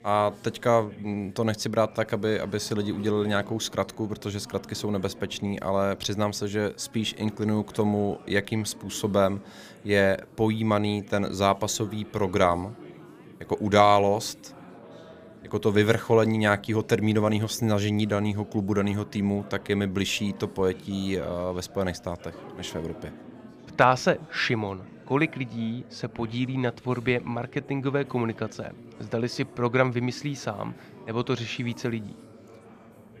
a teďka to nechci brát tak, aby aby si lidi udělali nějakou zkratku, protože zkratky jsou nebezpečné, ale přiznám se, že spíš inklinuju k tomu, jakým způsobem je pojímaný ten zápasový program jako událost jako to vyvrcholení nějakého termínovaného snažení daného klubu, daného týmu, tak je mi bližší to pojetí ve Spojených státech než v Evropě. Ptá se Šimon, kolik lidí se podílí na tvorbě marketingové komunikace? Zdali si program vymyslí sám, nebo to řeší více lidí?